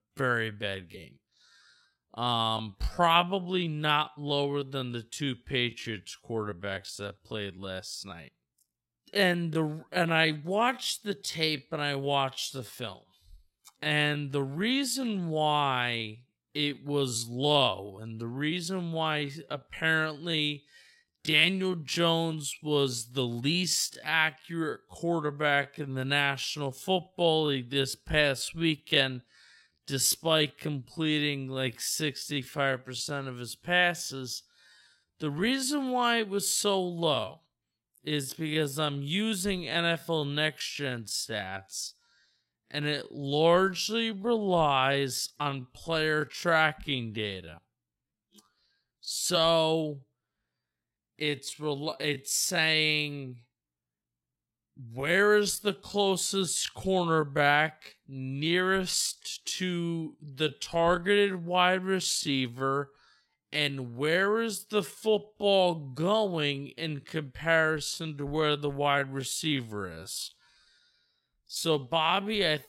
very bad game um, probably not lower than the two patriots quarterbacks that played last night And the and i watched the tape and i watched the film and the reason why it was low and the reason why apparently daniel jones was the least accurate quarterback in the national football league this past weekend despite completing like 65% of his passes the reason why it was so low is because i'm using nfl next gen stats and it largely relies on player tracking data so it's re- it's saying where is the closest cornerback nearest to the targeted wide receiver and where is the football going in comparison to where the wide receiver is so Bobby, I